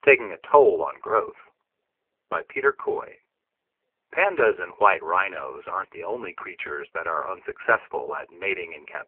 taking a toll on growth. By Peter Coy. Pandas and white rhinos aren't the only creatures that are unsuccessful at mating in